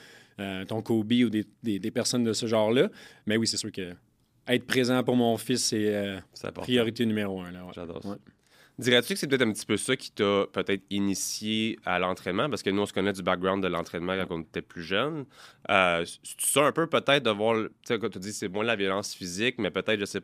Euh, ton Kobe ou des, des, des personnes de ce genre-là. Mais oui, c'est sûr que être présent pour mon fils, c'est, euh, c'est priorité numéro un. Là, ouais. J'adore ouais. ça. dirais tu que c'est peut-être un petit peu ça qui t'a peut-être initié à l'entraînement? Parce que nous, on se connaît du background de l'entraînement quand, ouais. quand on était plus jeune. Tu euh, sens un peu peut-être de voir. Tu sais, quand tu dis c'est moins la violence physique, mais peut-être, je